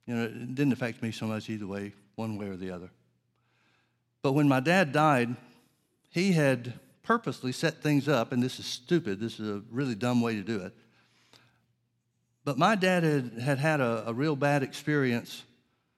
you know it didn't affect me so much either way one way or the other but when my dad died he had Purposely set things up, and this is stupid. This is a really dumb way to do it. But my dad had had, had a, a real bad experience